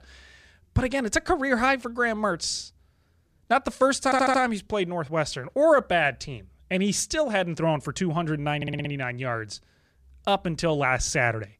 but again, it's a career high for graham mertz. not the first time he's played northwestern or a bad team. And he still hadn't thrown for 299 yards up until last Saturday.